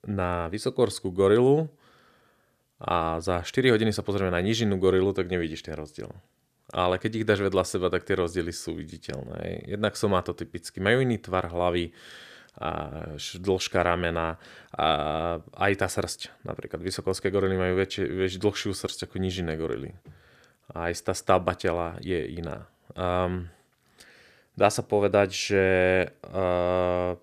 na vysokorskú gorilu a za 4 hodiny sa pozrieme na nižinu gorilu, tak nevidíš ten rozdiel ale keď ich dáš vedľa seba, tak tie rozdiely sú viditeľné. Jednak som má to Majú iný tvar hlavy, a ramena a aj tá srst. Napríklad vysokolské gorily majú väčšie, dlhšiu srst ako nižiné gorily. A aj tá stavba tela je iná. Um, dá sa povedať, že